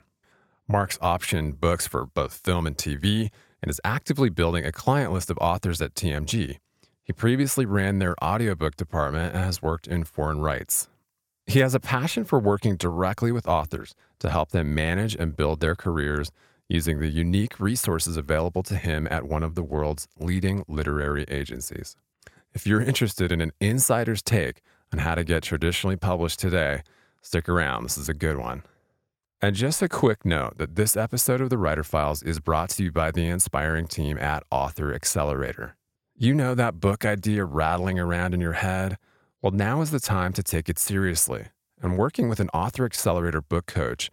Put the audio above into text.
Mark's option books for both film and TV, and is actively building a client list of authors at TMG. He previously ran their audiobook department and has worked in foreign rights. He has a passion for working directly with authors to help them manage and build their careers using the unique resources available to him at one of the world's leading literary agencies. If you're interested in an insider's take on how to get traditionally published today, stick around. This is a good one. And just a quick note that this episode of the Writer Files is brought to you by the inspiring team at Author Accelerator. You know that book idea rattling around in your head? Well, now is the time to take it seriously. And working with an Author Accelerator book coach